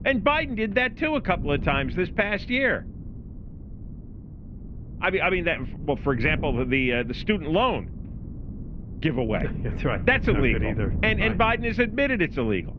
and Biden did that too a couple of times this past year. I mean, I mean that. well, for example, the uh, the student loan giveaway. That's right. That's, That's illegal. No either. And, and right. Biden has admitted it's illegal.